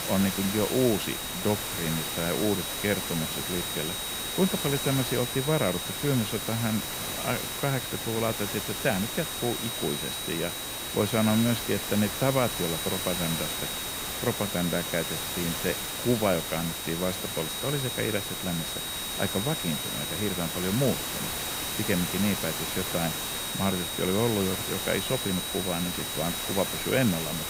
on niin kuin jo uusi doktriini tai uudet kertomukset liikkeelle. Kuinka paljon tämmöisiä oltiin varauduttu? Kyllä tähän 80-luvulla ajateltiin, että tämä nyt jatkuu ikuisesti. Ja voi sanoa myöskin, että ne tavat, joilla propagandasta, propagandaa käytettiin, se kuva, joka annettiin vastapuolesta, oli sekä idässä että lännessä aika vakiintunut, eikä hirveän paljon muuttunut. Pikemminkin niin päin, että jos jotain mahdollisesti oli ollut, joka ei sopinut kuvaan, niin sitten vaan kuva pysyy ennalla,